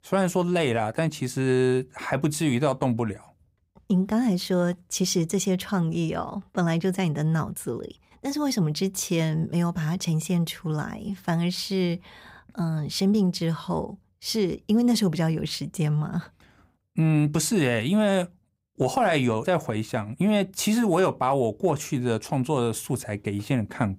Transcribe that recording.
虽然说累了，但其实还不至于到动不了。您刚才说，其实这些创意哦，本来就在你的脑子里，但是为什么之前没有把它呈现出来，反而是嗯、呃、生病之后，是因为那时候比较有时间吗？嗯，不是耶、欸，因为。我后来有在回想，因为其实我有把我过去的创作的素材给一些人看